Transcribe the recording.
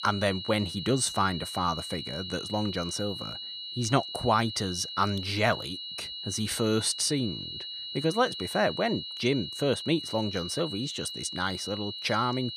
and then when he does find a father figure that's long john silver he's not quite as angelic as he first seemed because let's be fair when jim first meets long john silver he's just this nice little charming